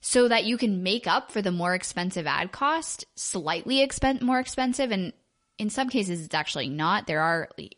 so that you can make up for the more expensive ad cost slightly expen- more expensive and in some cases it's actually not there are